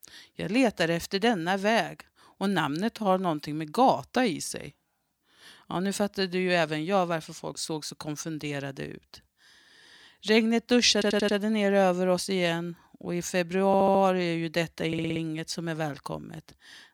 Jag letar efter denna väg och namnet har någonting med gata i sig. Ja, nu fattade ju även jag varför folk såg så konfunderade ut. Regnet duschade ner över oss igen. Och i februari är ju detta inget som är välkommet.